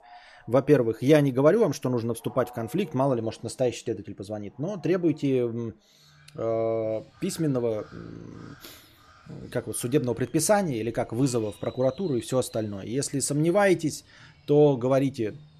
во первых я не говорю вам что нужно вступать в конфликт мало ли может настоящий следователь позвонит но требуйте э, письменного как вот судебного предписания или как вызова в прокуратуру и все остальное. Если сомневаетесь, то говорите,